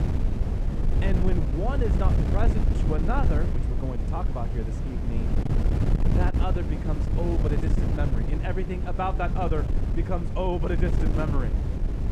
And when one is not present to another, which we're going to talk about here this evening, that other becomes, oh, but a distant memory. And everything about that other becomes, oh, but a distant memory.